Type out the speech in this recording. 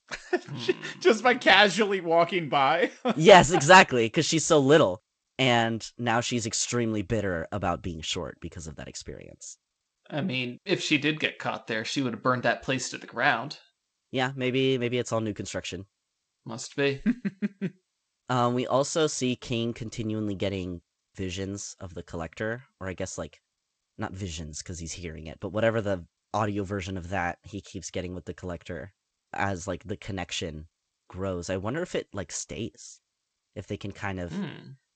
Just by casually walking by? yes, exactly, cuz she's so little and now she's extremely bitter about being short because of that experience. I mean, if she did get caught there, she would have burned that place to the ground. Yeah, maybe, maybe it's all new construction must be um, we also see king continually getting visions of the collector or i guess like not visions because he's hearing it but whatever the audio version of that he keeps getting with the collector as like the connection grows i wonder if it like stays, if they can kind of